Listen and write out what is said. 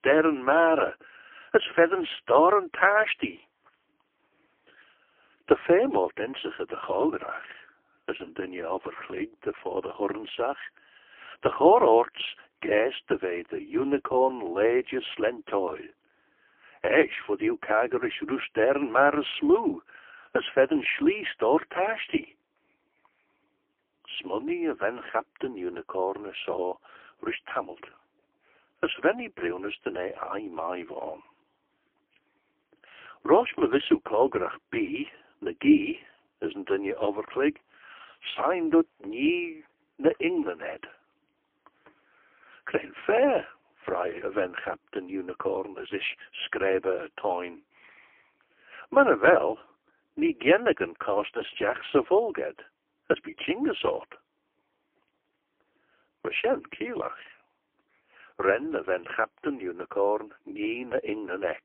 mare, as feathers storen taasti. De feem oot inzige de chogerach, as een dunje over glig de vader horen zag, de gooroorts geest de wee de unicorn ledjes slentooi. Echt voor de ukager is roest dern as s'moe, als feathern schlee stortastie. Smoni, avenchap de unicorn, is oor rust tamelt, als reni de nee my maivon. Roos me vis ukager na gie, is in je overklig, sign dot nie na inglened. fair. Vrae wen Captain Unicorn is is schreber Toyn Maar nevel, ni eenigen kast is be gevulget, als sort. Wa shen keelach. Ren de wen Unicorn nie ingnenek